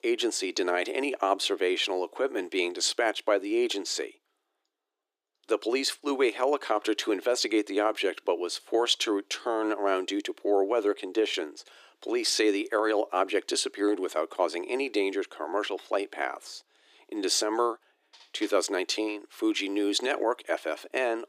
agency denied any observational equipment being dispatched by the agency The police flew a helicopter to investigate the object but was forced to return around due to poor weather conditions Police say the aerial object disappeared without causing any danger to commercial flight paths in December, 2019, Fuji News Network (FFN)